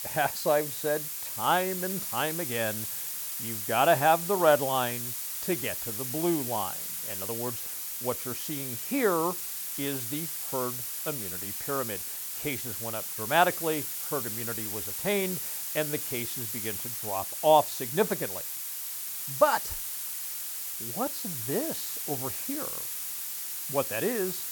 as I've said time and time again, you've got to have the red line to get to the blue line. In other words, what you're seeing here is the herd immunity pyramid cases went up dramatically herd immunity was attained and the cases begin to drop off significantly but what's this over here what that is